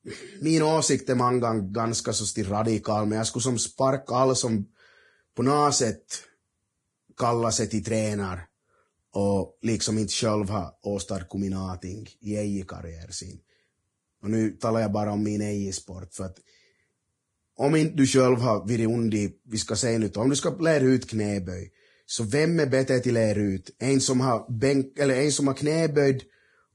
min åsikt är många gånger ganska så stil radikal men jag skulle som spark all som på något sätt kalla sig till tränar och liksom inte själv ha åstadkommit någonting i ej karriär sin. Och nu talar jag bara om min egen sport. Om inte du inte själv har varit ond, vi ska se nu, om du ska lära ut knäböj, så vem är bättre att lära ut? En som har, benk, eller en som har knäböjd